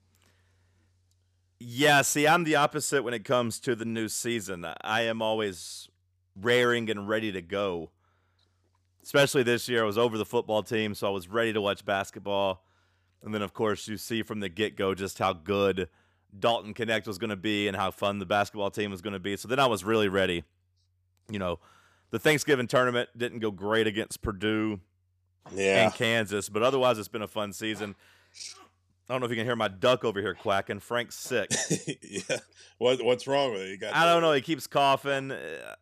Yeah, see, I'm the opposite when it comes to the new season. I am always raring and ready to go, especially this year. I was over the football team, so I was ready to watch basketball. And then, of course, you see from the get go just how good Dalton Connect was going to be and how fun the basketball team was going to be. So then I was really ready. You know, the Thanksgiving tournament didn't go great against Purdue. Yeah, in Kansas, but otherwise it's been a fun season. I don't know if you can hear my duck over here quacking. Frank's sick. yeah, what, what's wrong with it? You got I that- don't know. He keeps coughing.